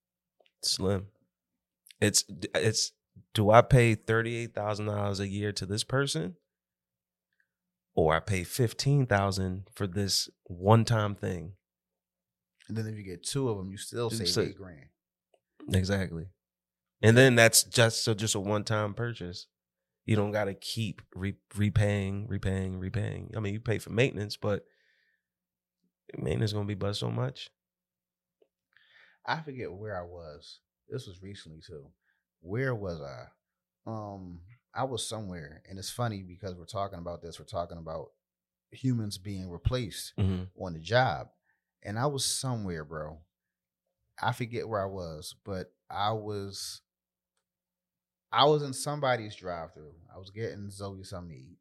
slim. It's it's. Do I pay thirty eight thousand dollars a year to this person, or I pay fifteen thousand for this one time thing? And then if you get two of them, you still save eight grand. Exactly, and then that's just so just a one time purchase you don't got to keep re- repaying repaying repaying i mean you pay for maintenance but maintenance going to be but so much i forget where i was this was recently too where was i um i was somewhere and it's funny because we're talking about this we're talking about humans being replaced mm-hmm. on the job and i was somewhere bro i forget where i was but i was i was in somebody's drive-through i was getting zoe something to eat